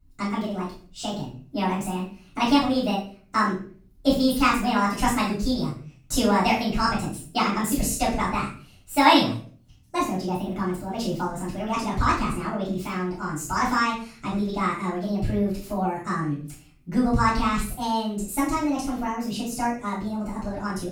I'm I'm getting like shaken you know what I'm saying and i can't believe that um, if these cats win i'll have to trust my leukemia to uh, their incompetence yeah I'm, I'm super stoked about that so anyway let us know what you guys think in the comments below make sure you follow us on twitter we actually got a podcast now where we can be found on spotify i believe we got uh, we're getting approved for um, Google Podcasts, and sometime in the next 24 hours, we should start uh, being able to upload onto